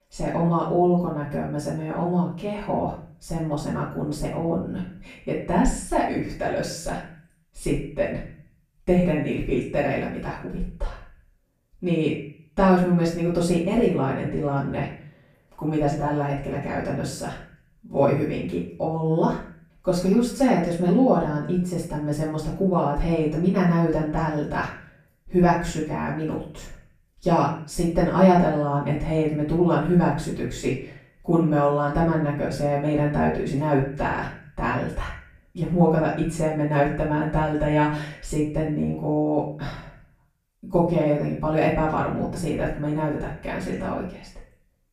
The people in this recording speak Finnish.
se oma ulkonäköömme se meidän oma keho semmosena, kuin se on. Ja tässä yhtälössä sitten tehdä niillä filttereillä, mitä huvittaa. Niin tämä olisi mun mielestä niinku tosi erilainen tilanne, kuin mitä se tällä hetkellä käytännössä voi hyvinkin olla. Koska just se, että jos me luodaan itsestämme semmoista kuvaa, että hei, että minä näytän tältä, hyväksykää minut. Ja sitten ajatellaan, että hei, että me tullaan hyväksytyksi, kun me ollaan tämän näköisiä ja meidän täytyisi näyttää tältä ja muokata itseämme näyttämään tältä ja sitten niin kokee jotenkin paljon epävarmuutta siitä, että kun me ei näytetäkään siltä oikeasti.